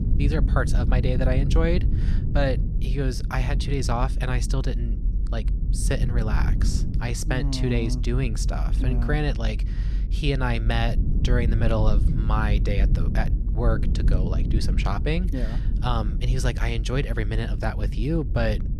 these are parts of my day that I enjoyed," but he goes, "I had two days off and I still didn't like." Sit and relax. I spent mm. two days doing stuff, yeah. and granted, like, he and I met during the middle of my day at the at work to go like do some shopping. Yeah. Um. And he was like, I enjoyed every minute of that with you, but